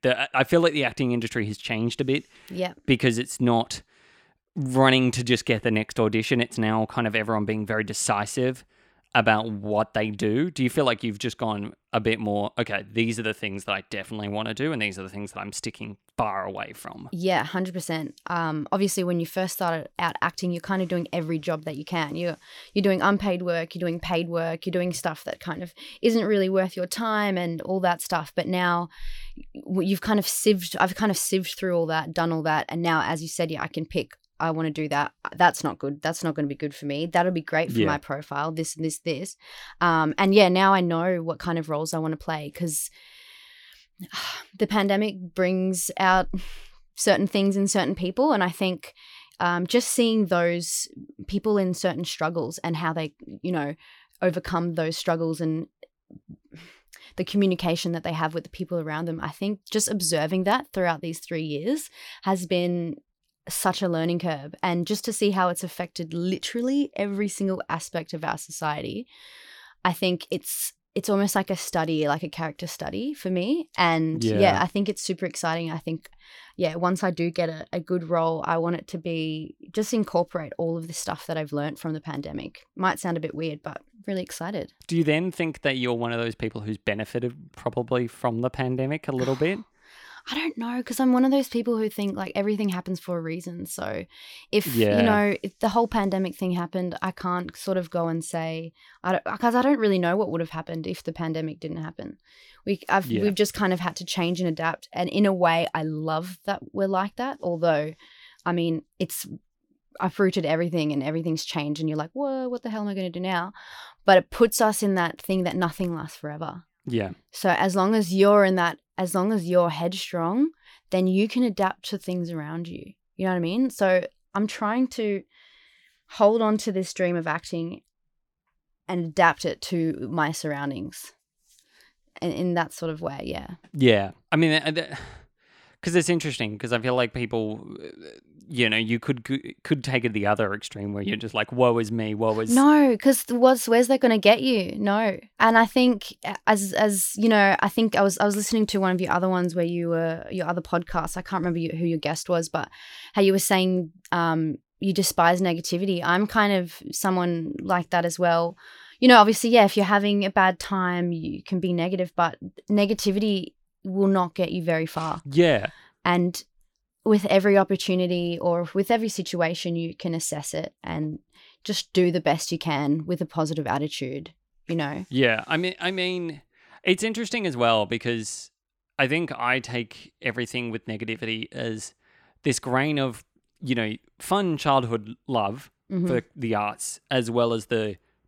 the, I feel like the acting industry has changed a bit. Yeah, because it's not running to just get the next audition; it's now kind of everyone being very decisive about what they do. Do you feel like you've just gone a bit more okay, these are the things that I definitely want to do and these are the things that I'm sticking far away from. Yeah, 100%. Um, obviously when you first started out acting, you're kind of doing every job that you can. You you're doing unpaid work, you're doing paid work, you're doing stuff that kind of isn't really worth your time and all that stuff. But now you've kind of sieved I've kind of sieved through all that, done all that, and now as you said, yeah, I can pick I want to do that. That's not good. That's not going to be good for me. That'll be great for yeah. my profile. This, this, this. Um, and yeah, now I know what kind of roles I want to play because the pandemic brings out certain things in certain people. And I think um, just seeing those people in certain struggles and how they, you know, overcome those struggles and the communication that they have with the people around them, I think just observing that throughout these three years has been. Such a learning curve, and just to see how it's affected literally every single aspect of our society, I think it's it's almost like a study, like a character study for me. And yeah, yeah I think it's super exciting. I think, yeah, once I do get a, a good role, I want it to be just incorporate all of the stuff that I've learned from the pandemic. Might sound a bit weird, but really excited. Do you then think that you're one of those people who's benefited probably from the pandemic a little bit? I don't know because I'm one of those people who think like everything happens for a reason. So if, yeah. you know, if the whole pandemic thing happened, I can't sort of go and say, because I, I don't really know what would have happened if the pandemic didn't happen. We, I've, yeah. We've just kind of had to change and adapt. And in a way, I love that we're like that. Although, I mean, it's, I've rooted everything and everything's changed. And you're like, whoa, what the hell am I going to do now? But it puts us in that thing that nothing lasts forever. Yeah. So as long as you're in that, as long as you're headstrong, then you can adapt to things around you. You know what I mean? So I'm trying to hold on to this dream of acting and adapt it to my surroundings in, in that sort of way. Yeah. Yeah. I mean, because it's interesting, because I feel like people. You know, you could could take it the other extreme where you're just like, "Woe is me." woe was is- no? Because what's where's that going to get you? No. And I think as as you know, I think I was I was listening to one of your other ones where you were your other podcast. I can't remember you, who your guest was, but how you were saying um, you despise negativity. I'm kind of someone like that as well. You know, obviously, yeah. If you're having a bad time, you can be negative, but negativity will not get you very far. Yeah. And with every opportunity or with every situation you can assess it and just do the best you can with a positive attitude you know yeah i mean i mean it's interesting as well because i think i take everything with negativity as this grain of you know fun childhood love mm-hmm. for the arts as well as the